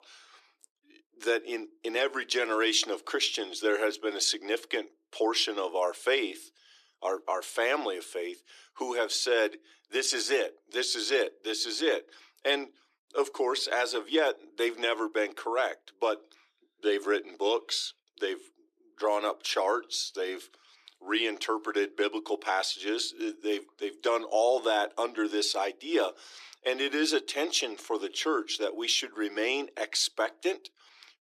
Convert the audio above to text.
that in in every generation of christians there has been a significant portion of our faith our, our family of faith who have said this is it this is it this is it and of course as of yet they've never been correct but they've written books they've drawn up charts they've Reinterpreted biblical passages. They've, they've done all that under this idea. And it is a tension for the church that we should remain expectant.